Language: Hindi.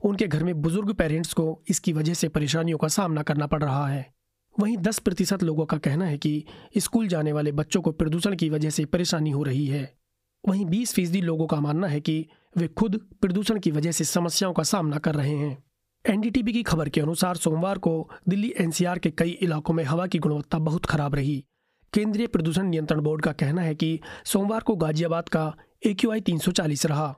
उनके घर में बुज़ुर्ग पेरेंट्स को इसकी वजह से परेशानियों का सामना करना पड़ रहा है वहीं दस प्रतिशत लोगों का कहना है कि स्कूल जाने वाले बच्चों को प्रदूषण की वजह से परेशानी हो रही है वहीं बीस फीसदी लोगों का मानना है कि वे खुद प्रदूषण की वजह से समस्याओं का सामना कर रहे हैं एनडीटीबी की खबर के अनुसार सोमवार को दिल्ली एनसीआर के कई इलाकों में हवा की गुणवत्ता बहुत खराब रही केंद्रीय प्रदूषण नियंत्रण बोर्ड का कहना है कि सोमवार को गाजियाबाद का ए क्यू तीन सौ रहा